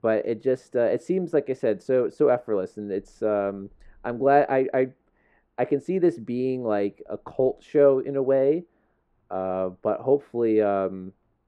but it just uh, it seems like I said, so, so effortless and it's um, I'm glad I, I, I can see this being like a cult show in a way. Uh, but hopefully um,